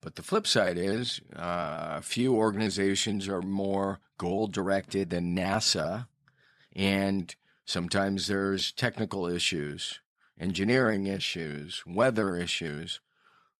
But the flip side is a uh, few organizations are more goal directed than NASA. And sometimes there's technical issues, engineering issues, weather issues.